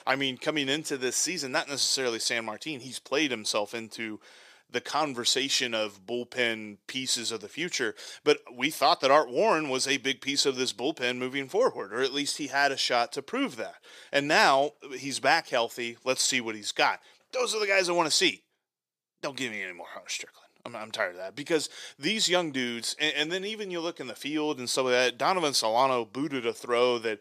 I mean, coming into this season, not necessarily San Martin, he's played himself into the conversation of bullpen pieces of the future. But we thought that Art Warren was a big piece of this bullpen moving forward, or at least he had a shot to prove that. And now he's back healthy. Let's see what he's got. Those are the guys I want to see. Don't give me any more Hunter Strickland. I'm, I'm tired of that because these young dudes. And, and then even you look in the field and some of that Donovan Solano booted a throw that